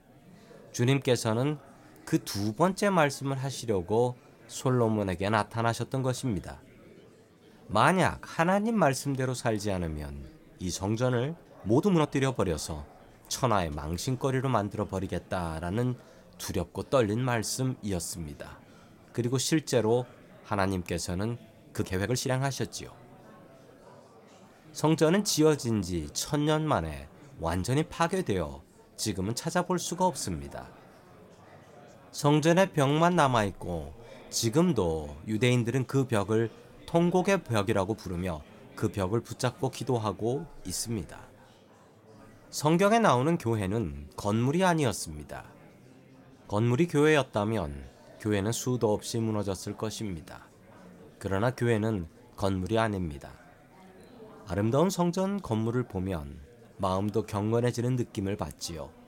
주님께서는 그두 번째 말씀을 하시려고 솔로몬에게 나타나셨던 것입니다. 만약 하나님 말씀대로 살지 않으면 이 성전을 모두 무너뜨려 버려서 천하의 망신거리로 만들어 버리겠다라는 두렵고 떨린 말씀이었습니다. 그리고 실제로 하나님께서는 그 계획을 실행하셨지요. 성전은 지어진 지 천년 만에 완전히 파괴되어 지금은 찾아볼 수가 없습니다. 성전의 벽만 남아 있고. 지금도 유대인들은 그 벽을 통곡의 벽이라고 부르며 그 벽을 붙잡고 기도하고 있습니다. 성경에 나오는 교회는 건물이 아니었습니다. 건물이 교회였다면 교회는 수도 없이 무너졌을 것입니다. 그러나 교회는 건물이 아닙니다. 아름다운 성전 건물을 보면 마음도 경건해지는 느낌을 받지요.